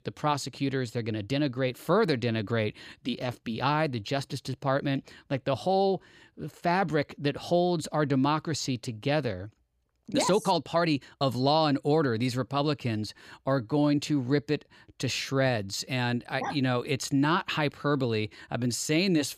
the prosecutors. They're gonna denigrate, further denigrate the FBI, the Justice Department, like the whole fabric that holds our democracy together. The yes. so called party of law and order, these Republicans, are going to rip it to shreds. And, yeah. I, you know, it's not hyperbole. I've been saying this